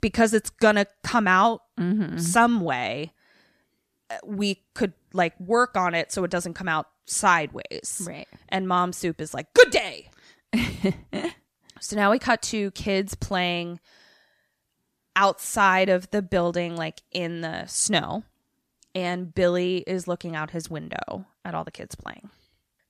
because it's gonna come out mm-hmm. some way, we could like work on it so it doesn't come out sideways. Right. And mom soup is like, good day. so now we cut to kids playing outside of the building, like in the snow. And Billy is looking out his window at all the kids playing.